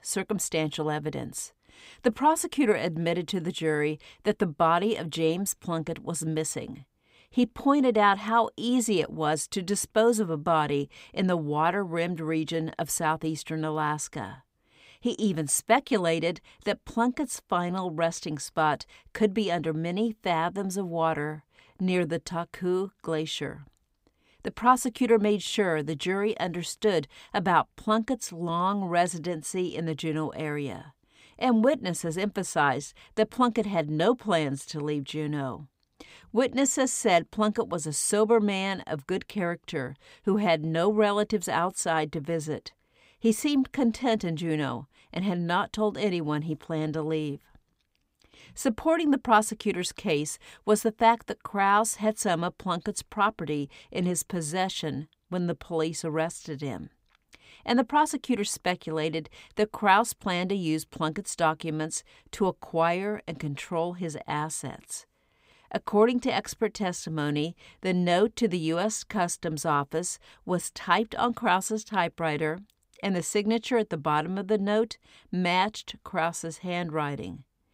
circumstantial evidence the prosecutor admitted to the jury that the body of james plunkett was missing. He pointed out how easy it was to dispose of a body in the water rimmed region of southeastern Alaska. He even speculated that Plunkett's final resting spot could be under many fathoms of water near the Taku Glacier. The prosecutor made sure the jury understood about Plunkett's long residency in the Juneau area, and witnesses emphasized that Plunkett had no plans to leave Juneau witnesses said plunkett was a sober man of good character who had no relatives outside to visit he seemed content in juno and had not told anyone he planned to leave supporting the prosecutor's case was the fact that kraus had some of plunkett's property in his possession when the police arrested him and the prosecutor speculated that kraus planned to use plunkett's documents to acquire and control his assets according to expert testimony the note to the us customs office was typed on krauss's typewriter and the signature at the bottom of the note matched krauss's handwriting